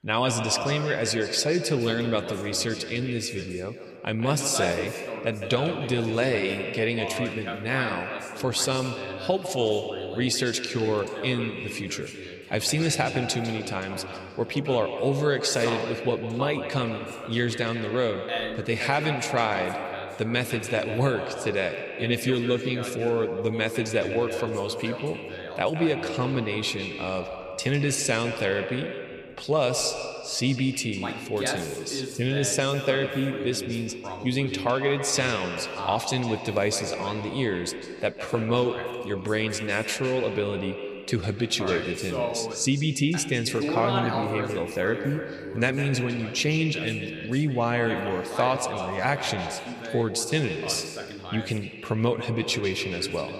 Now, as a disclaimer, as you're excited to learn about the research in this video, I must say that don't delay getting a treatment now for some hopeful research cure in the future. I've seen this happen too many times where people are overexcited with what might come years down the road, but they haven't tried The methods that work today. And if you're looking for the methods that work for most people, that will be a combination of tinnitus sound therapy plus CBT for tinnitus. Tinnitus sound therapy, this means using targeted sounds, often with devices on the ears that promote your brain's natural ability to habituate the tinnitus. CBT stands for cognitive behavioral therapy. And that means when you change and rewire your thoughts and reactions towards tinnitus you can promote habituation as well